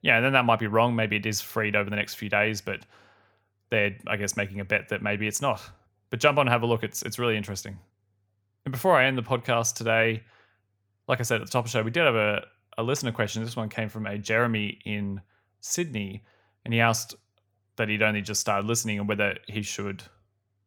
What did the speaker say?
Yeah, and then that might be wrong. Maybe it is freed over the next few days, but they're, I guess, making a bet that maybe it's not. But jump on and have a look. It's, it's really interesting. And before I end the podcast today, like I said at the top of the show, we did have a, a listener question. This one came from a Jeremy in Sydney, and he asked that he'd only just started listening and whether he should